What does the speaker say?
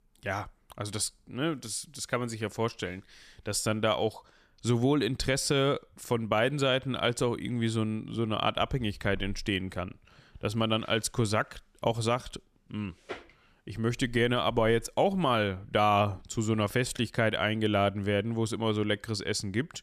Ja. Also, das, ne, das, das kann man sich ja vorstellen, dass dann da auch sowohl Interesse von beiden Seiten als auch irgendwie so, ein, so eine Art Abhängigkeit entstehen kann. Dass man dann als Kosak auch sagt, mh. Ich möchte gerne aber jetzt auch mal da zu so einer Festlichkeit eingeladen werden, wo es immer so leckeres Essen gibt